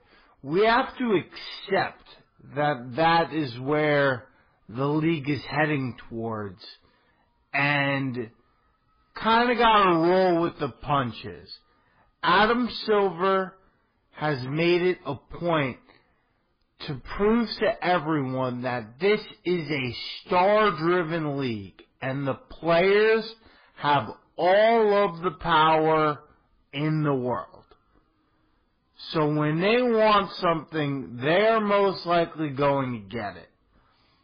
we have to accept that that is where the league is heading towards and kind of got to roll with the punches. Adam Silver has made it a point. To prove to everyone that this is a star driven league and the players have all of the power in the world. So when they want something, they're most likely going to get it.